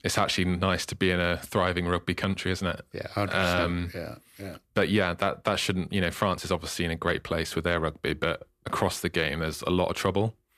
it's actually nice to be in a thriving rugby country, isn't it? Yeah, 100%. Um, yeah, yeah. But yeah, that that shouldn't. You know, France is obviously in a great place with their rugby, but across the game, there's a lot of trouble.